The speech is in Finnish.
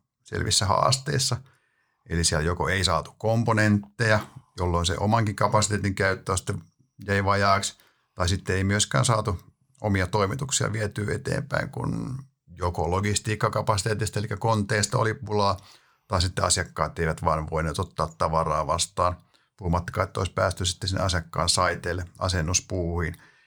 selvissä haasteissa. Eli siellä joko ei saatu komponentteja, jolloin se omankin kapasiteetin käyttö jäi vajaaksi, tai sitten ei myöskään saatu omia toimituksia vietyy eteenpäin, kun joko logistiikkakapasiteetista, eli konteista oli pulaa, tai sitten asiakkaat eivät vain voineet ottaa tavaraa vastaan, puhumattakaan, että olisi päästy sitten sinne asiakkaan saiteelle asennuspuuhin.